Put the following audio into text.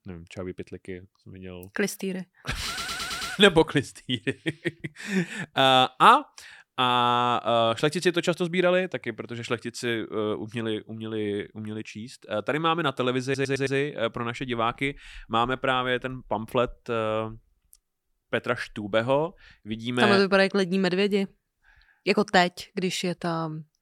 nevím, čávy pitliky, jsem viděl. Klistýry. Nebo klistýry. a, a a, šlechtici to často sbírali taky, protože šlechtici uměli, uměli, uměli, číst. Tady máme na televizi pro naše diváky, máme právě ten pamflet, Petra Štůbeho, vidíme... Tam to lední medvědi. Jako teď, když je tam...